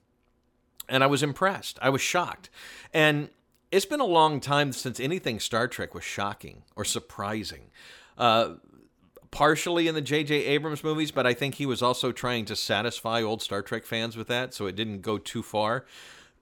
and I was impressed. I was shocked. And it's been a long time since anything Star Trek was shocking or surprising. Uh, partially in the J.J. Abrams movies, but I think he was also trying to satisfy old Star Trek fans with that so it didn't go too far.